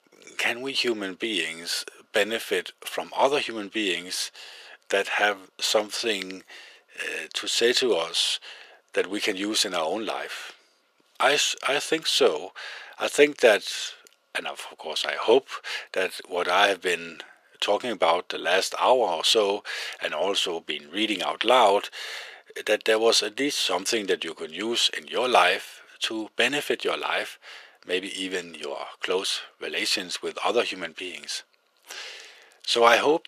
can we human beings benefit from other human beings that have something? Uh, to say to us that we can use in our own life? I, I think so. I think that, and of course I hope, that what I have been talking about the last hour or so and also been reading out loud, that there was at least something that you could use in your life to benefit your life, maybe even your close relations with other human beings. So I hope